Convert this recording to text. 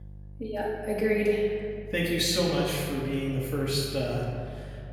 yeah, agreed. Thank you so much for being the first uh,